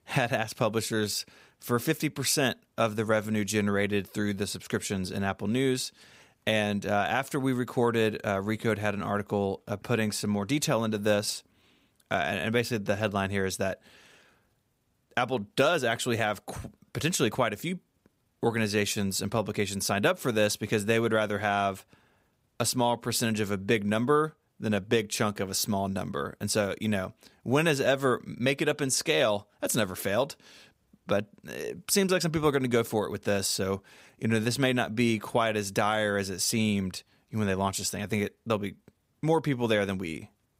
had asked publishers for 50% of the revenue generated through the subscriptions in apple news and uh, after we recorded, uh, Recode had an article uh, putting some more detail into this, uh, and, and basically the headline here is that Apple does actually have qu- potentially quite a few organizations and publications signed up for this because they would rather have a small percentage of a big number than a big chunk of a small number. And so, you know, when has ever make it up in scale? That's never failed. But it seems like some people are going to go for it with this, so you know this may not be quite as dire as it seemed when they launched this thing. I think there'll be more people there than we